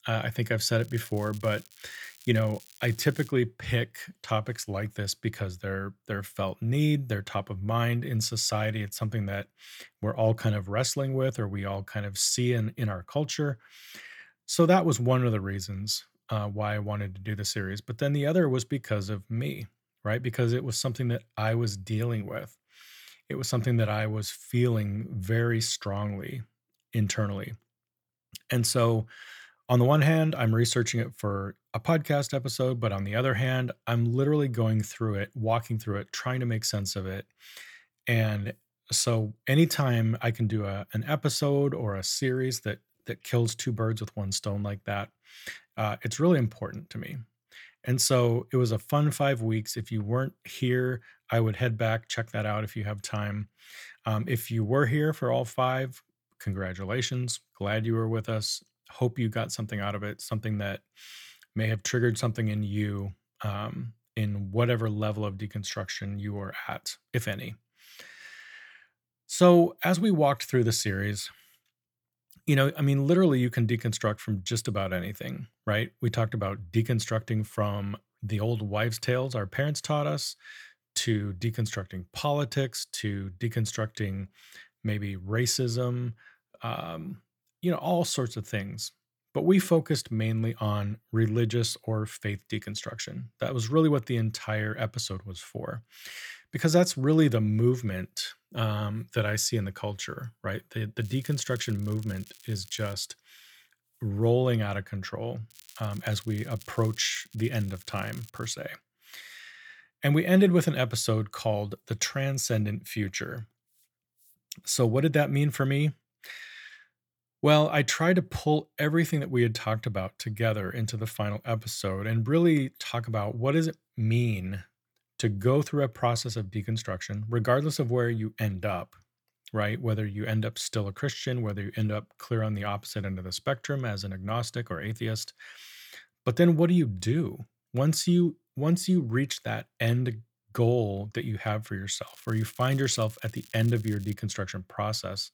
Uh, I think I've said it before, but you know, I typically pick topics like this because they're they're felt need, they're top of mind in society. It's something that we're all kind of wrestling with, or we all kind of see in in our culture. So that was one of the reasons. Uh, why i wanted to do the series but then the other was because of me right because it was something that i was dealing with it was something that i was feeling very strongly internally and so on the one hand i'm researching it for a podcast episode but on the other hand i'm literally going through it walking through it trying to make sense of it and so anytime i can do a, an episode or a series that that kills two birds with one stone like that uh, it's really important to me and so it was a fun five weeks if you weren't here i would head back check that out if you have time um, if you were here for all five congratulations glad you were with us hope you got something out of it something that may have triggered something in you um, in whatever level of deconstruction you are at if any so as we walked through the series you know, I mean, literally, you can deconstruct from just about anything, right? We talked about deconstructing from the old wives' tales our parents taught us to deconstructing politics to deconstructing maybe racism, um, you know, all sorts of things. But we focused mainly on religious or faith deconstruction. That was really what the entire episode was for because that's really the movement um, that i see in the culture right the, the deconstruction movement is just rolling out of control um, as we approach the end of time per se and we ended with an episode called the transcendent future so what did that mean for me well i tried to pull everything that we had talked about together into the final episode and really talk about what does it mean to go through a process of deconstruction, regardless of where you end up, right? Whether you end up still a Christian, whether you end up clear on the opposite end of the spectrum as an agnostic or atheist. But then, what do you do once you once you reach that end goal that you have for yourself, or you find yourself at the end of your deconstruction process?